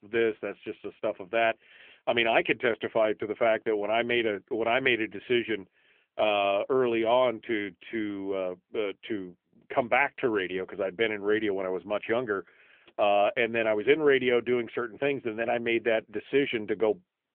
this that's just the stuff of that i mean i could testify to the fact that when i made a when i made a decision uh early on to to uh, uh, to come back to radio because i'd been in radio when i was much younger uh and then I was in radio doing certain things and then i made that decision to go